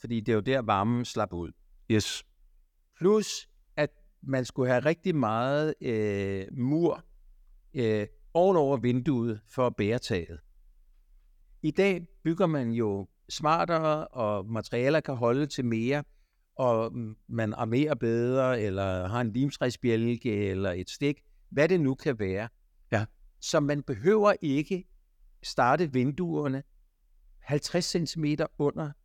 fordi det er jo der, varmen slapper ud. Yes. Plus, at man skulle have rigtig meget øh, mur øh, over vinduet for at bære taget. I dag bygger man jo smartere, og materialer kan holde til mere, og man armerer bedre, eller har en limsredsbjælke eller et stik. Hvad det nu kan være. Ja. Så man behøver ikke starte vinduerne 50 cm under